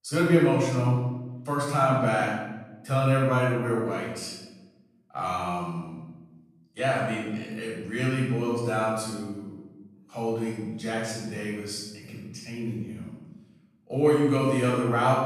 It's going to be emotional. First time back, telling everybody to wear white. Um, yeah, I mean, it, it really boils down to holding Jackson Davis and containing him. Or you go the other route